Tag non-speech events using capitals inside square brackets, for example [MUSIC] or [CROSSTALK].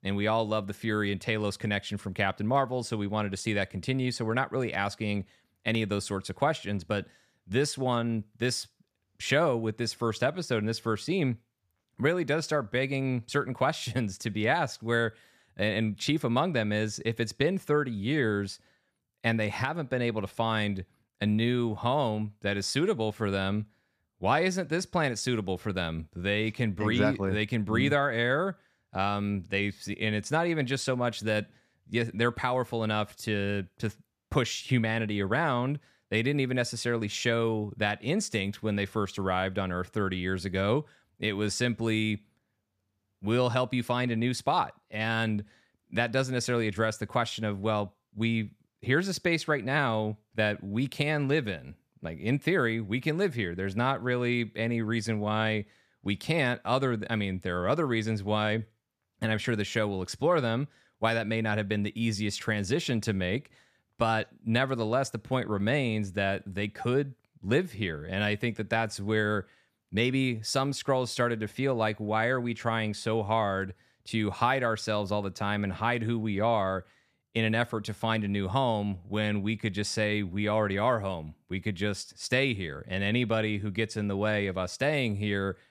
and we all love the fury and talos connection from captain marvel so we wanted to see that continue so we're not really asking any of those sorts of questions but this one this show with this first episode and this first scene Really does start begging certain questions [LAUGHS] to be asked, where and chief among them is if it's been thirty years and they haven't been able to find a new home that is suitable for them, why isn't this planet suitable for them? They can breathe. Exactly. They can breathe mm-hmm. our air. Um, they and it's not even just so much that they're powerful enough to to push humanity around. They didn't even necessarily show that instinct when they first arrived on Earth thirty years ago. It was simply, we'll help you find a new spot, and that doesn't necessarily address the question of, well, we here's a space right now that we can live in. Like in theory, we can live here. There's not really any reason why we can't. Other, th- I mean, there are other reasons why, and I'm sure the show will explore them. Why that may not have been the easiest transition to make, but nevertheless, the point remains that they could live here, and I think that that's where. Maybe some scrolls started to feel like, why are we trying so hard to hide ourselves all the time and hide who we are in an effort to find a new home when we could just say we already are home? We could just stay here. And anybody who gets in the way of us staying here,